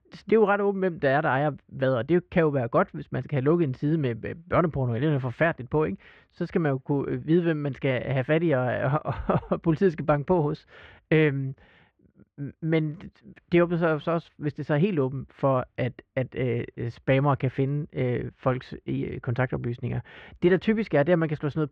Det er jo ret åbent, hvem der er, der ejer hvad. Og det kan jo være godt, hvis man skal have lukket en side med børneporno, eller noget forfærdeligt på, ikke? Så skal man jo kunne vide, hvem man skal have fat i, og, og, og, og politiet skal banke på hos. Øhm. Men det åbner så også, hvis det er så er helt åbent, for at, at uh, spammer kan finde uh, folks kontaktoplysninger. Det, der typisk er, det er, at man kan slå sådan noget